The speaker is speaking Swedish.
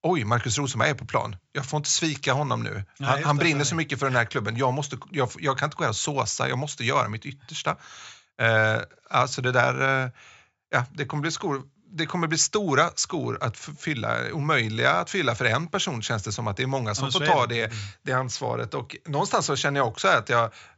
oj, Markus Rosenberg är på plan, jag får inte svika honom nu, han, han brinner så mycket för den här klubben, jag, måste, jag, jag kan inte gå här och såsa, jag måste göra mitt yttersta. Uh, alltså det där, uh, ja, det, kommer bli skor, det kommer bli stora skor att fylla, omöjliga att fylla för en person känns det som, att det är många som får ta det, det ansvaret. och Någonstans så känner jag också att jag